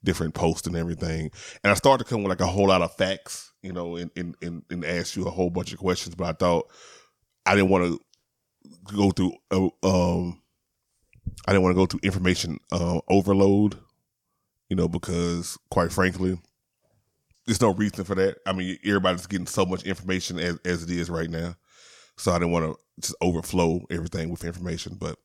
different posts and everything. And I started to come with like a whole lot of facts, you know, and, and, and, and ask you a whole bunch of questions, but I thought I didn't want to go through um I didn't want to go through information uh, overload, you know, because quite frankly, there's no reason for that. I mean everybody's getting so much information as, as it is right now. So I didn't want to just overflow everything with information, but